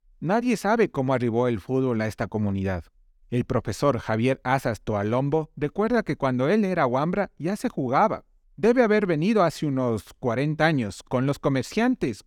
Nadie sabe cómo arribó el fútbol a esta comunidad. El profesor Javier Asas Toalombo recuerda que cuando él era huambra ya se jugaba. Debe haber venido hace unos 40 años, con los comerciantes